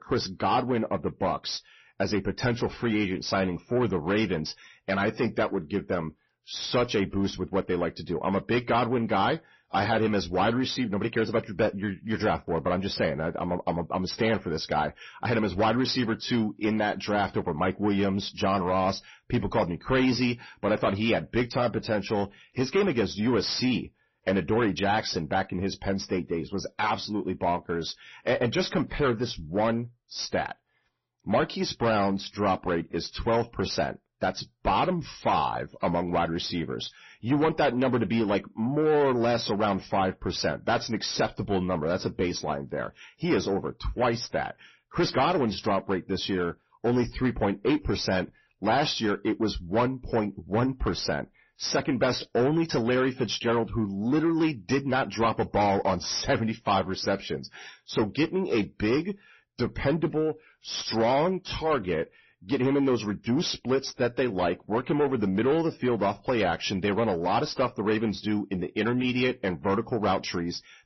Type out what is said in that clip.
Chris Godwin of the Bucks as a potential free agent signing for the Ravens. And I think that would give them such a boost with what they like to do. I'm a big Godwin guy. I had him as wide receiver. Nobody cares about your your, your draft board, but I'm just saying, I, I'm a, I'm, a, I'm a stand for this guy. I had him as wide receiver 2 in that draft over Mike Williams, John Ross. People called me crazy, but I thought he had big time potential. His game against USC and Adoree Jackson back in his Penn State days was absolutely bonkers. And, and just compare this one stat. Marquise Brown's drop rate is 12%. That's bottom five among wide receivers. You want that number to be like more or less around 5%. That's an acceptable number. That's a baseline there. He is over twice that. Chris Godwin's drop rate this year, only 3.8%. Last year, it was 1.1%. Second best only to Larry Fitzgerald, who literally did not drop a ball on 75 receptions. So get me a big, dependable, strong target. Get him in those reduced splits that they like, work him over the middle of the field off-play action. They run a lot of stuff the Ravens do in the intermediate and vertical route trees